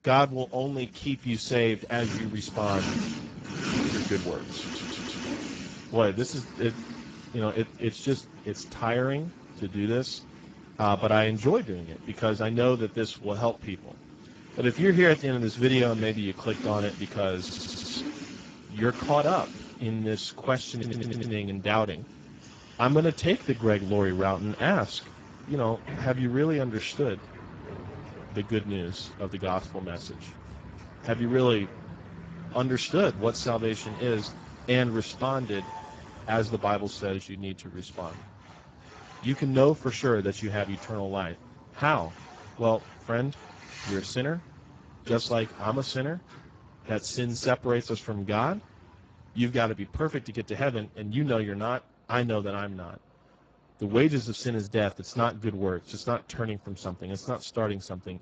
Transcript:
god will only keep you saved as you respond through good works boy this is it you know it, it's just it's tiring to do this uh, but I enjoy doing it because I know that this will help people. But if you're here at the end of this video and maybe you clicked on it because you're caught up in this questioning and doubting, I'm going to take the Greg Laurie route and ask: You know, have you really understood the good news of the gospel message? Have you really understood what salvation is and responded as the Bible says you need to respond? You can know for sure that you have eternal life. How? Well, friend, you're a sinner, just like I'm a sinner. That sin separates us from God. You've got to be perfect to get to heaven, and you know you're not. I know that I'm not. The wages of sin is death. It's not good works, it's not turning from something, it's not starting something.